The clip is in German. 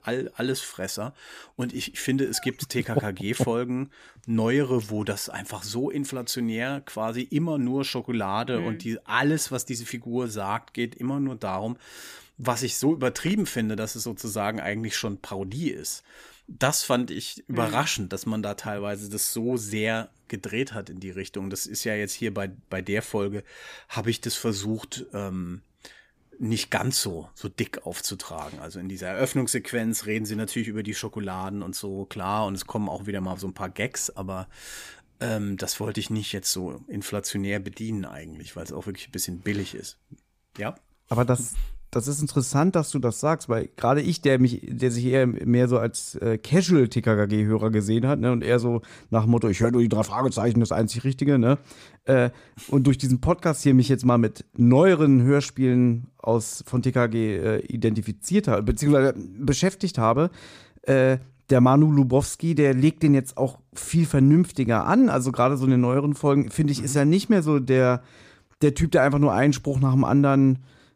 all, alles Fresser. Und ich, ich finde, es gibt TKKG-Folgen, neuere, wo das einfach so inflationär quasi immer nur Schokolade mhm. und die, alles, was diese Figur sagt, geht immer nur darum, was ich so übertrieben finde, dass es sozusagen eigentlich schon Parodie ist. Das fand ich überraschend, dass man da teilweise das so sehr gedreht hat in die Richtung. Das ist ja jetzt hier bei bei der Folge habe ich das versucht ähm, nicht ganz so so dick aufzutragen. Also in dieser Eröffnungssequenz reden sie natürlich über die Schokoladen und so klar und es kommen auch wieder mal so ein paar Gags, aber ähm, das wollte ich nicht jetzt so inflationär bedienen eigentlich, weil es auch wirklich ein bisschen billig ist. Ja, aber das. Das ist interessant, dass du das sagst, weil gerade ich, der mich, der sich eher mehr so als äh, Casual TKG-Hörer gesehen hat, ne, und eher so nach dem Motto, ich höre die drei Fragezeichen, das einzig richtige, ne? Äh, und durch diesen Podcast hier mich jetzt mal mit neueren Hörspielen aus von TKG äh, identifiziert habe, beziehungsweise beschäftigt habe. Äh, der Manu Lubowski, der legt den jetzt auch viel vernünftiger an. Also, gerade so in den neueren Folgen, finde ich, ist er ja nicht mehr so der, der Typ, der einfach nur einen Spruch nach dem anderen